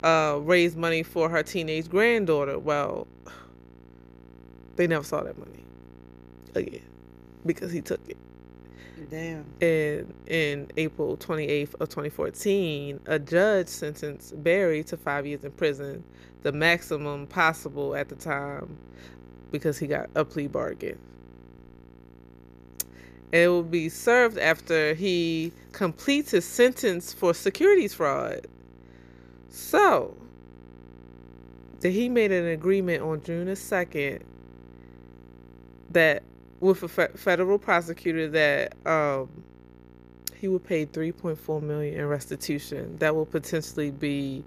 uh, raise money for her teenage granddaughter. Well, they never saw that money again because he took it. Damn. And in April twenty eighth of twenty fourteen, a judge sentenced Barry to five years in prison, the maximum possible at the time. Because he got a plea bargain. And it will be served. After he completes his sentence. For securities fraud. So. That he made an agreement. On June the 2nd. That with a fe- federal prosecutor. That um, he would pay 3.4 million in restitution. That will potentially be